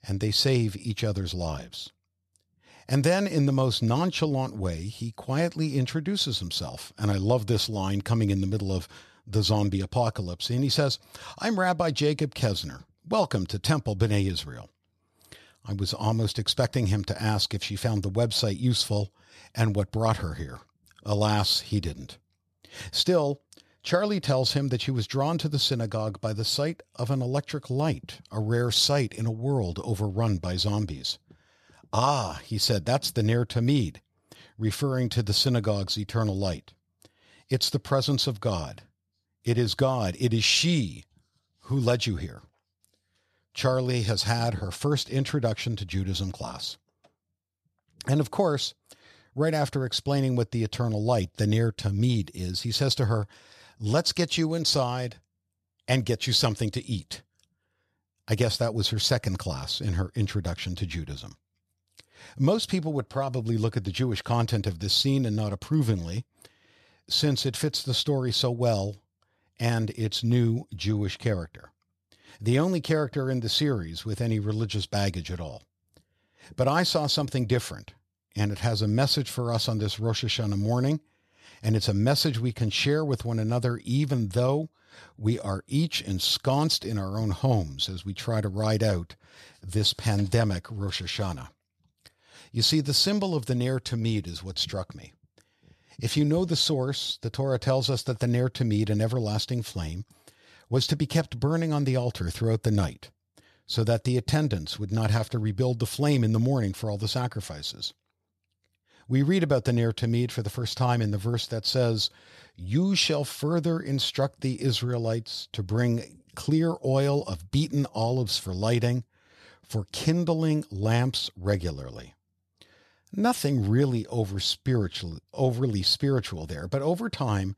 and they save each other's lives. and then in the most nonchalant way he quietly introduces himself and i love this line coming in the middle of the zombie apocalypse and he says i'm rabbi jacob kesner welcome to temple B'nai israel. I was almost expecting him to ask if she found the website useful and what brought her here. Alas he didn't. Still, Charlie tells him that she was drawn to the synagogue by the sight of an electric light, a rare sight in a world overrun by zombies. Ah, he said, that's the near Tamid, referring to the synagogue's eternal light. It's the presence of God. It is God, it is she who led you here. Charlie has had her first introduction to Judaism class. And of course, right after explaining what the eternal light, the near Tamid, is, he says to her, let's get you inside and get you something to eat. I guess that was her second class in her introduction to Judaism. Most people would probably look at the Jewish content of this scene and not approvingly, since it fits the story so well and its new Jewish character. The only character in the series with any religious baggage at all, but I saw something different, and it has a message for us on this Rosh Hashanah morning, and it's a message we can share with one another, even though we are each ensconced in our own homes as we try to ride out this pandemic Rosh Hashanah. You see, the symbol of the nair to meet is what struck me. If you know the source, the Torah tells us that the nair to meet an everlasting flame was to be kept burning on the altar throughout the night so that the attendants would not have to rebuild the flame in the morning for all the sacrifices. we read about the ner tamid for the first time in the verse that says you shall further instruct the israelites to bring clear oil of beaten olives for lighting for kindling lamps regularly. nothing really over spiritual overly spiritual there but over time.